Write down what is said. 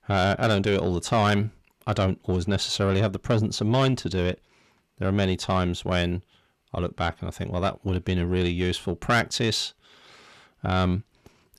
Uh, I don't do it all the time. I don't always necessarily have the presence of mind to do it. There are many times when I look back and I think, well, that would have been a really useful practice. Um,